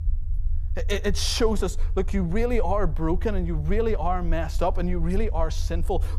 it shows us, look, you really are broken and you really are messed up and you really are sinful,